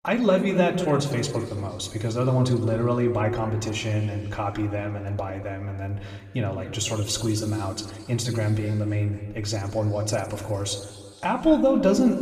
I levy that towards Facebook the most because they're the ones who literally buy competition and copy them and then buy them and then, you know, like just sort of squeeze them out. Instagram being the main example and WhatsApp, of course. Apple, though, doesn't